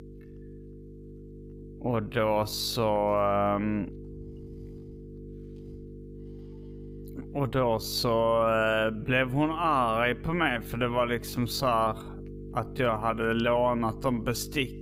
Och då så... Och då så blev hon arg på mig för det var liksom så här att jag hade lånat dem